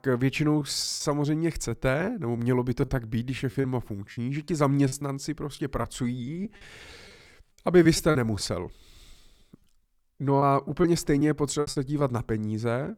většinou samozřejmě chcete, nebo mělo by to tak být, když je firma funkční, že ti zaměstnanci prostě pracují, aby vy jste nemusel. No a úplně stejně je potřeba se dívat na peníze,